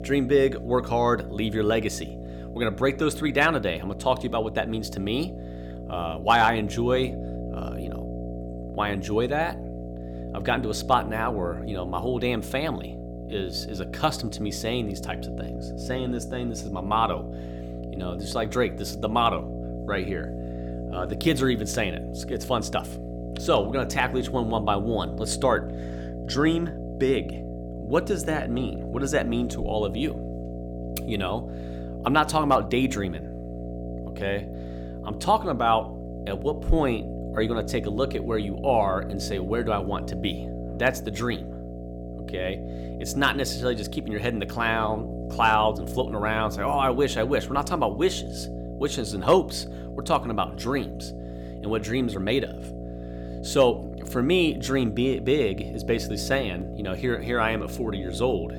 Dream big. Work hard. Leave your legacy we're gonna break those three down today i'm gonna to talk to you about what that means to me uh, why i enjoy uh, you know why i enjoy that i've gotten to a spot now where you know my whole damn family is is accustomed to me saying these types of things saying this thing this is my motto you know just like drake this is the motto right here uh, the kids are even saying it it's, it's fun stuff so we're gonna tackle each one one by one let's start dream big what does that mean what does that mean to all of you you know I'm not talking about daydreaming, okay? I'm talking about at what point are you gonna take a look at where you are and say, where do I want to be? That's the dream, okay? It's not necessarily just keeping your head in the clouds and floating around, say, like, oh, I wish, I wish. We're not talking about wishes, wishes, and hopes. We're talking about dreams and what dreams are made of. So for me, dream big is basically saying, you know, here, here I am at 40 years old